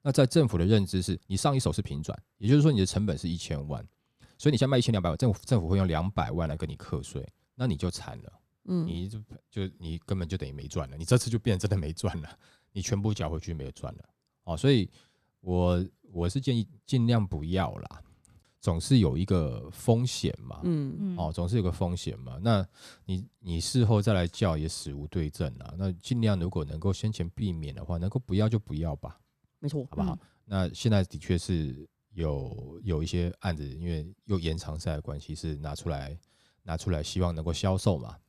那在政府的认知是你上一手是平转，也就是说你的成本是一千万。所以你现在卖一千两百万，政府政府会用两百万来跟你扣税，那你就惨了。嗯，你就就你根本就等于没赚了，你这次就变成真的没赚了，你全部缴回去没有赚了。哦，所以我我是建议尽量不要啦，总是有一个风险嘛。嗯嗯，哦，总是有一个风险嘛。那你你事后再来叫也死无对证啊。那尽量如果能够先前避免的话，能够不要就不要吧。没错，好不好？嗯、那现在的确是。有有一些案子，因为又延长赛的关系，是拿出来拿出来，希望能够销售嘛。嗯